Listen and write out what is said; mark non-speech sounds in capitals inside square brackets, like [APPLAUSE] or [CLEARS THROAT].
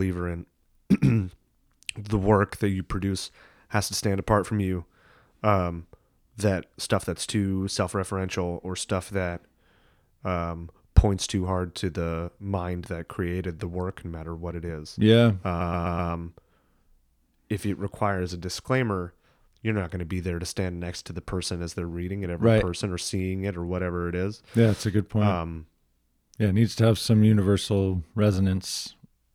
in [CLEARS THROAT] the work that you produce has to stand apart from you. Um, That stuff that's too self referential or stuff that um points too hard to the mind that created the work, no matter what it is. Yeah. Um, If it requires a disclaimer, you're not going to be there to stand next to the person as they're reading it, every right. person or seeing it or whatever it is. Yeah, that's a good point. Um, yeah, it needs to have some universal resonance